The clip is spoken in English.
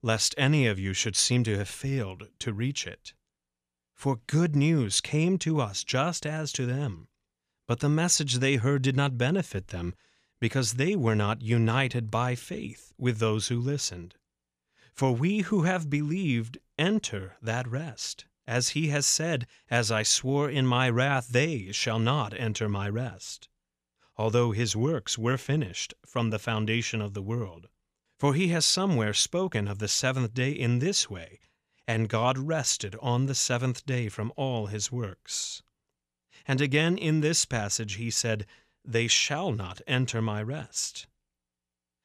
lest any of you should seem to have failed to reach it. For good news came to us just as to them, but the message they heard did not benefit them, because they were not united by faith with those who listened. For we who have believed enter that rest, as he has said, As I swore in my wrath, they shall not enter my rest, although his works were finished from the foundation of the world. For he has somewhere spoken of the seventh day in this way, And God rested on the seventh day from all his works. And again in this passage he said, They shall not enter my rest.